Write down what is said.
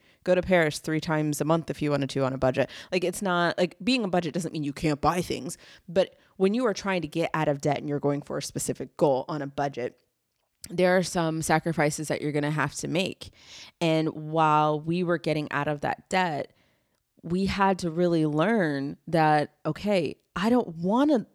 go to paris three times a month if you wanted to on a budget like it's not like being on a budget doesn't mean you can't buy things but when you are trying to get out of debt and you're going for a specific goal on a budget there are some sacrifices that you're going to have to make and while we were getting out of that debt we had to really learn that okay i don't want to